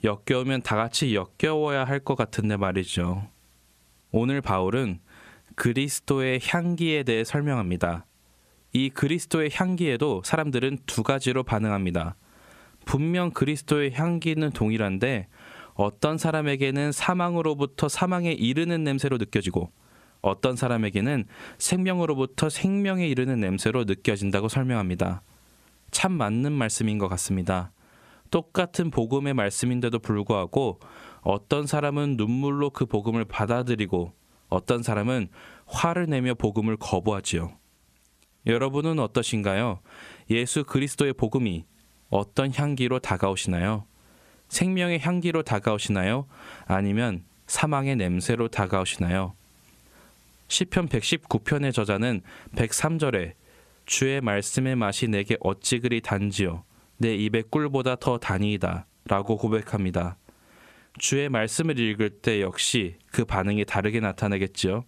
역겨우면 다 같이 역겨워야 할것 같은데 말이죠. 오늘 바울은 그리스도의 향기에 대해 설명합니다. 이 그리스도의 향기에도 사람들은 두 가지로 반응합니다. 분명 그리스도의 향기는 동일한데, 어떤 사람에게는 사망으로부터 사망에 이르는 냄새로 느껴지고, 어떤 사람에게는 생명으로부터 생명에 이르는 냄새로 느껴진다고 설명합니다. 참 맞는 말씀인 것 같습니다. 똑같은 복음의 말씀인데도 불구하고 어떤 사람은 눈물로 그 복음을 받아들이고 어떤 사람은 화를 내며 복음을 거부하지요. 여러분은 어떠신가요? 예수 그리스도의 복음이 어떤 향기로 다가오시나요? 생명의 향기로 다가오시나요? 아니면 사망의 냄새로 다가오시나요? 시편 119편의 저자는 103절에 주의 말씀의 맛이 내게 어찌 그리 단지요. 내 입에 꿀보다 더 단이이다 라고 고백합니다. 주의 말씀을 읽을 때 역시 그 반응이 다르게 나타나겠지요?